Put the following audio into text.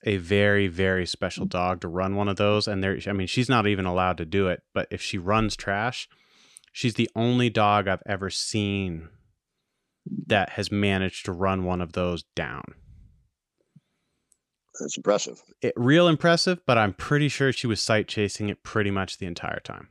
a very, very special dog to run one of those, and there—I mean, she's not even allowed to do it. But if she runs trash, she's the only dog I've ever seen that has managed to run one of those down. That's impressive. It, real impressive. But I'm pretty sure she was sight chasing it pretty much the entire time,